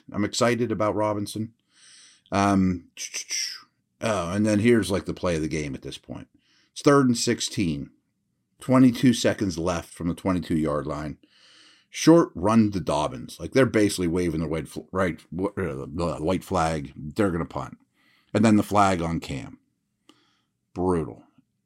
i'm excited about robinson Um, oh, and then here's like the play of the game at this point it's third and 16 22 seconds left from the 22 yard line short run to dobbins like they're basically waving the white right the white flag they're going to punt and then the flag on cam brutal